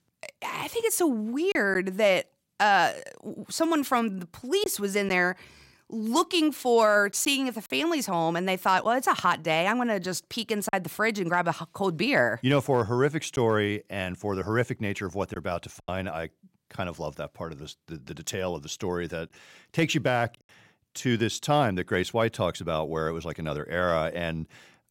I think it's so weird that uh, someone from the police was in there. Looking for seeing at the family's home, and they thought, well, it's a hot day. I'm going to just peek inside the fridge and grab a hot, cold beer. You know, for a horrific story and for the horrific nature of what they're about to find, I kind of love that part of this, the, the detail of the story that takes you back to this time that Grace White talks about where it was like another era. And